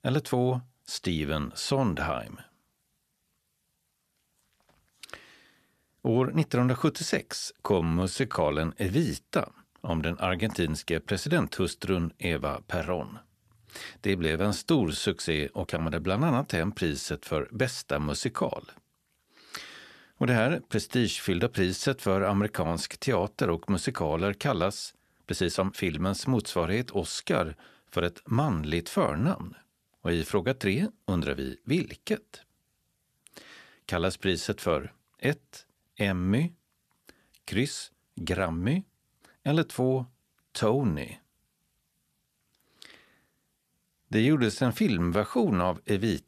eller 2. Stephen Sondheim. År 1976 kom musikalen Evita om den argentinske presidenthustrun Eva Perón. Det blev en stor succé och kammade bland annat hem priset för bästa musikal. Och det här prestigefyllda priset för amerikansk teater och musikaler kallas, precis som filmens motsvarighet Oscar, för ett manligt förnamn. Och I fråga 3 undrar vi vilket. Kallas priset för ett Emmy, Chris, Grammy eller två, Tony. Det gjordes en filmversion av Evita